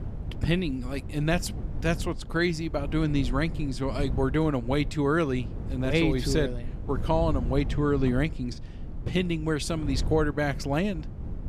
Depending, like, and that's that's what's crazy about doing these rankings. Like, we're doing them way too early, and that's way what we said. Early. We're calling them way too early rankings. Pending where some of these quarterbacks land,